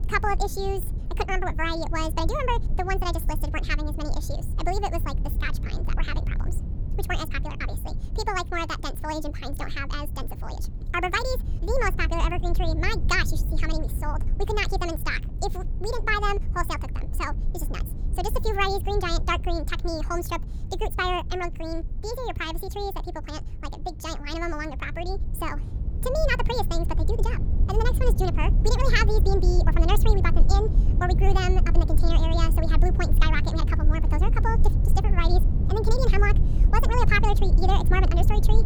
couple of issues. I couldn't remember what variety it was, but I do remember the ones that I just listed weren't having as many issues. I believe it was like the Scotch pines that were having problems, which weren't as popular, obviously. People like more of that dense foliage, and pines don't have as dense a foliage arborvitae's the most popular evergreen tree my gosh you should see how many we sold we could not keep them in stock if we didn't buy them wholesale took them so it's just nuts so just a few varieties green giant dark green technie homestrip degroot spire emerald green these are your privacy trees that people plant like a big giant line of them along their property so to me not the prettiest things but they do the job and then the next one is juniper. We didn't really have these B&B or from the nursery. We bought them in or we grew them up in the container area. So, we had blue point and skyrocket and we had a couple more, but those are a couple diff- just different varieties. And then Canadian hemlock wasn't really a popular tree either. It's more of an understory tree.